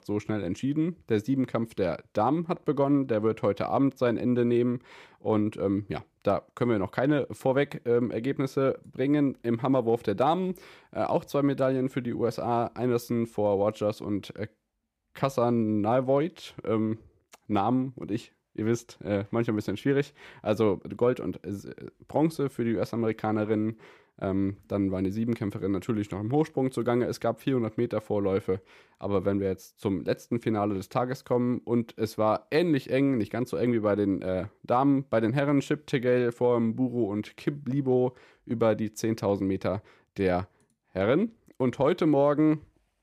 so schnell entschieden der Siebenkampf der Damen hat begonnen der wird heute Abend sein Ende nehmen und ähm, ja da können wir noch keine Vorweg-Ergebnisse ähm, bringen im Hammerwurf der Damen äh, auch zwei Medaillen für die USA Anderson for Watchers und äh, ähm, Namen und ich, ihr wisst, äh, manchmal ein bisschen schwierig. Also Gold und äh, Bronze für die US-Amerikanerinnen. Ähm, dann war eine Siebenkämpferin natürlich noch im Hochsprung zugange. Es gab 400 Meter Vorläufe, aber wenn wir jetzt zum letzten Finale des Tages kommen und es war ähnlich eng, nicht ganz so eng wie bei den äh, Damen, bei den Herren, Chip Tegel vor Buru und Libo über die 10.000 Meter der Herren. Und heute Morgen.